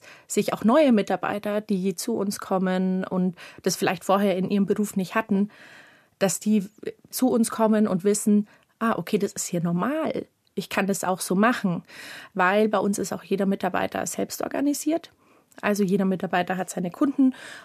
sich auch neue Mitarbeiter, die zu uns kommen und das vielleicht vorher in ihrem Beruf nicht hatten, dass die zu uns kommen und wissen: Ah, okay, das ist hier normal. Ich kann das auch so machen. Weil bei uns ist auch jeder Mitarbeiter selbst organisiert. Also jeder Mitarbeiter hat seine Kunden,